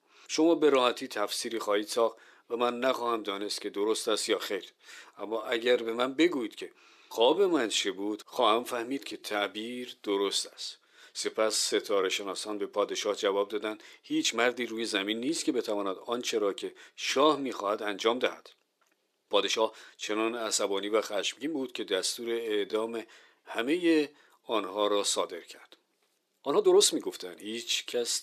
شما به راحتی تفسیری خواهید ساخت و من نخواهم دانست که درست است یا خیر اما اگر به من بگویید که خواب من چه بود خواهم فهمید که تعبیر درست است سپس ستاره شناسان به پادشاه جواب دادن هیچ مردی روی زمین نیست که بتواند آنچه را که شاه میخواهد انجام دهد پادشاه چنان عصبانی و خشمگین بود که دستور اعدام همه آنها را صادر کرد آنها درست میگفتند هیچ کس